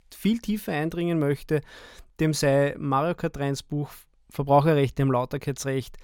viel tiefer eindringen möchte dem sei Mario Katrains Buch »Verbraucherrechte im Lauterkeitsrecht«